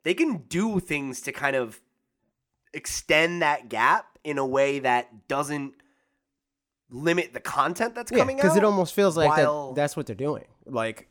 they can do things to kind of extend that gap in a way that doesn't limit the content that's yeah, coming out cuz it almost feels like while, that, that's what they're doing like